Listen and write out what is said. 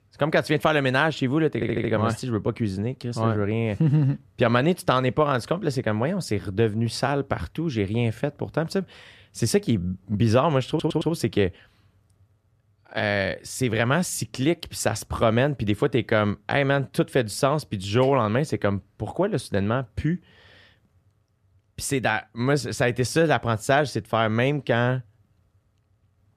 C'est comme quand tu viens de faire le ménage chez vous, là, t'es comme, ouais. le style, je veux pas cuisiner, ouais. je veux rien. puis à un moment donné, tu t'en es pas rendu compte. Là, c'est comme, voyons, on s'est redevenu sale partout. J'ai rien fait pourtant. Ça, c'est ça qui est bizarre, moi, je trouve, c'est que euh, c'est vraiment cyclique, puis ça se promène. Puis des fois, t'es comme, hey man, tout fait du sens, puis du jour au lendemain, c'est comme, pourquoi, là, soudainement, pu? Puis c'est de, Moi, ça a été ça, l'apprentissage, c'est de faire même quand